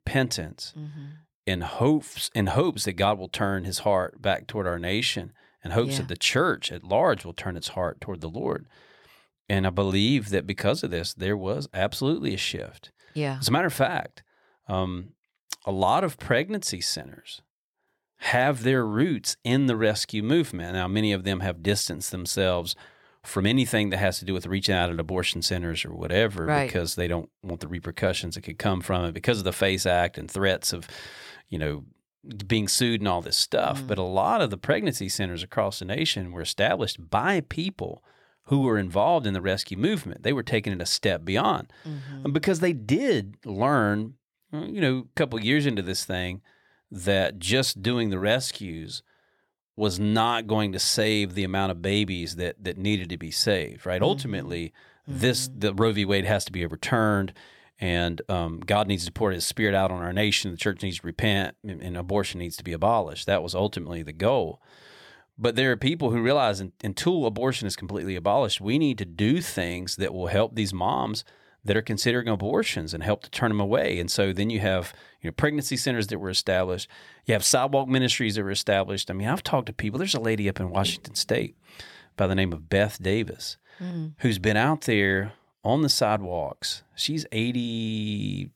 mm-hmm. in hopes in hopes that God will turn His heart back toward our nation, and hopes yeah. that the church at large will turn its heart toward the Lord. And I believe that because of this, there was absolutely a shift. Yeah, as a matter of fact, um, a lot of pregnancy centers have their roots in the rescue movement. Now many of them have distanced themselves from anything that has to do with reaching out at abortion centers or whatever right. because they don't want the repercussions that could come from it because of the FACE Act and threats of, you know, being sued and all this stuff. Mm-hmm. But a lot of the pregnancy centers across the nation were established by people who were involved in the rescue movement. They were taking it a step beyond mm-hmm. because they did learn, you know, a couple of years into this thing that just doing the rescues was not going to save the amount of babies that that needed to be saved. Right? Mm-hmm. Ultimately, mm-hmm. this the Roe v Wade has to be overturned, and um, God needs to pour His Spirit out on our nation. The church needs to repent, and abortion needs to be abolished. That was ultimately the goal. But there are people who realize, in, until abortion is completely abolished, we need to do things that will help these moms. That are considering abortions and help to turn them away. And so then you have, you know, pregnancy centers that were established. You have sidewalk ministries that were established. I mean, I've talked to people, there's a lady up in Washington State by the name of Beth Davis mm. who's been out there on the sidewalks. She's eighty